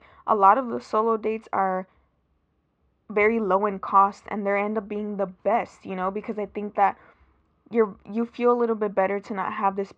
a lot of the solo dates are very low in cost, and they end up being the best. You know, because I think that you you feel a little bit better to not have this